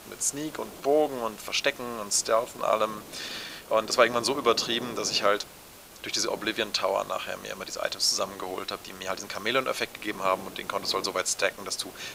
mit Sneak und Bogen und Verstecken und Stealth und allem. Und das war irgendwann so übertrieben, dass ich halt. Durch diese Oblivion Tower nachher mir immer diese Items zusammengeholt habe, die mir halt diesen Chameleon-Effekt gegeben haben und den konntest du halt so weit stacken, dass du